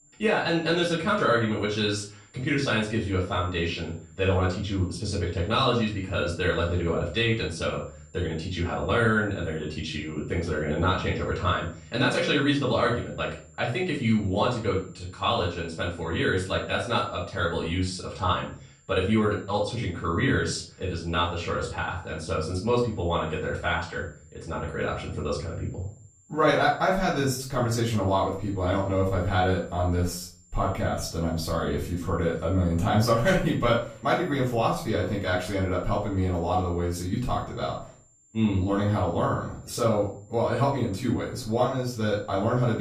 Yeah, and, and there's a counter argument, which is computer science gives you a foundation. They don't want to teach you specific technologies because they're likely to go out of date. And so they're going to teach you how to learn and they're going to teach you things that are going to not change over time. And that's actually a reasonable argument. Like, I think if you want to go to college and spend four years, like, that's not a terrible use of time. But if you are an adult switching careers, it is not the shortest path. And so, since most people want to get there faster, it's not a great option for those kind of people. Right. I, I've had this conversation a lot with people. I don't know if I've had it on this podcast. And I'm sorry if you've heard it a million times already, but my degree in philosophy, I think actually ended up helping me in a lot of the ways that you talked about mm-hmm. learning how to learn. So, well, it helped me in two ways. One is that I learned how to